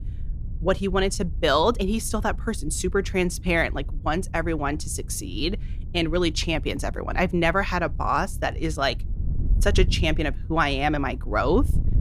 what he wanted to build. And he's still that person, super transparent, like wants everyone to succeed and really champions everyone. I've never had a boss that is like such a champion of who I am and my growth